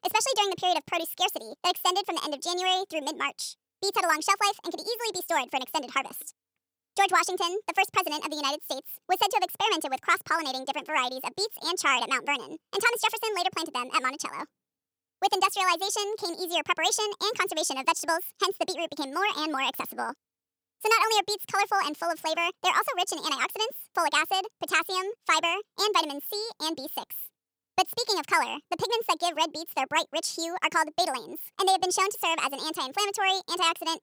especially during the period of produce scarcity that extended from the end of January through mid March. Beets had a long shelf life and could easily be stored for an extended harvest. George Washington, the first president of the United States, was said to have experimented with cross pollinating different varieties of beets and chard at Mount Vernon, and Thomas Jefferson later planted them at Monticello. With industrialization came easier preparation and conservation of vegetables, hence, the beetroot became more and more accessible. So, not only are beets colorful and full of flavor, they are also rich in antioxidants, folic acid, potassium, fiber, and vitamin C and B6. But speaking of color, the pigments that give red beets their bright rich hue are called betalains, and they have been shown to serve as an anti-inflammatory, antioxidant,